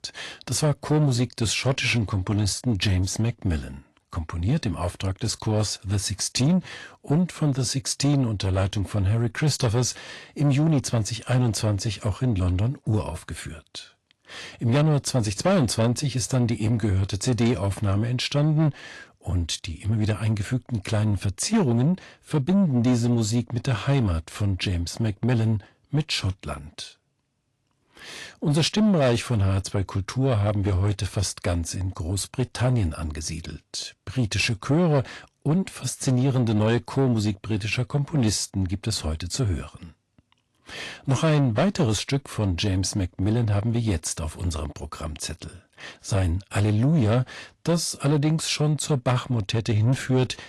Das war Chormusik des schottischen Komponisten James Macmillan, komponiert im Auftrag des Chors The Sixteen und von The Sixteen unter Leitung von Harry Christophers, im Juni 2021 auch in London uraufgeführt. Im Januar 2022 ist dann die eben gehörte CD-Aufnahme entstanden und die immer wieder eingefügten kleinen Verzierungen verbinden diese Musik mit der Heimat von James Macmillan mit Schottland. Unser Stimmenreich von H2 Kultur haben wir heute fast ganz in Großbritannien angesiedelt. Britische Chöre und faszinierende neue Chormusik britischer Komponisten gibt es heute zu hören. Noch ein weiteres Stück von James Macmillan haben wir jetzt auf unserem Programmzettel. Sein »Alleluja«, das allerdings schon zur Bach-Motette hinführt,